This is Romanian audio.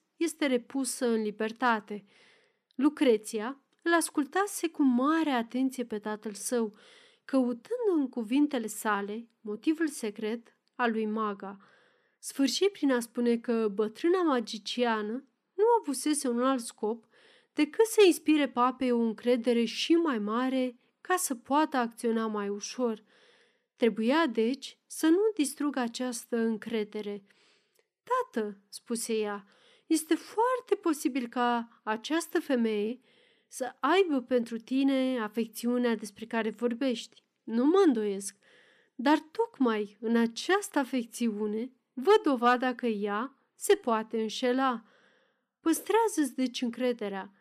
este repusă în libertate. Lucreția îl ascultase cu mare atenție pe tatăl său, căutând în cuvintele sale motivul secret al lui Maga, sfârșit prin a spune că bătrâna magiciană nu avusese un alt scop decât să inspire papei o încredere și mai mare ca să poată acționa mai ușor. Trebuia, deci, să nu distrugă această încredere. Tată, spuse ea, este foarte posibil ca această femeie să aibă pentru tine afecțiunea despre care vorbești. Nu mă îndoiesc, dar tocmai în această afecțiune văd dovada că ea se poate înșela. Păstrează-ți deci încrederea,